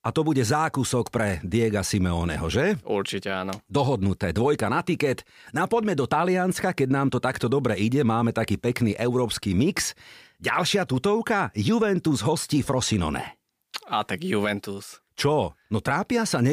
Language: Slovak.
A to bude zákusok pre Diega Simeoneho, že? Určite áno. Dohodnuté dvojka na tiket. Na no a poďme do Talianska, keď nám to takto dobre ide, máme taký pekný európsky mix. Ďalšia tutovka, Juventus hostí Frosinone. A tak Juventus. Čo? No trápia sa,